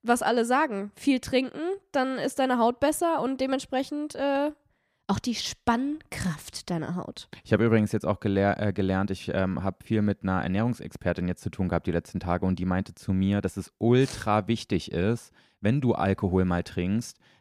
was alle sagen, viel trinken, dann ist deine Haut besser und dementsprechend äh, auch die Spannkraft deiner Haut. Ich habe übrigens jetzt auch gelehr, äh, gelernt, ich ähm, habe viel mit einer Ernährungsexpertin jetzt zu tun gehabt die letzten Tage und die meinte zu mir, dass es ultra wichtig ist, wenn du Alkohol mal trinkst,